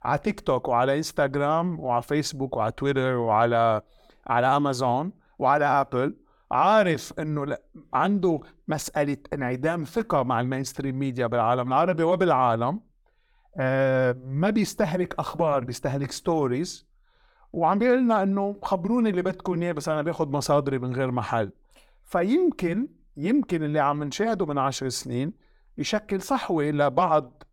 تيك توك وعلى انستغرام وعلى فيسبوك وعلى تويتر وعلى على امازون وعلى ابل عارف انه عنده مساله انعدام ثقه مع الماينستريم ميديا بالعالم العربي وبالعالم ما بيستهلك اخبار بيستهلك ستوريز وعم بيقول انه خبروني اللي بدكم اياه بس انا باخذ مصادري من غير محل فيمكن يمكن اللي عم نشاهده من عشر سنين يشكل صحوه لبعض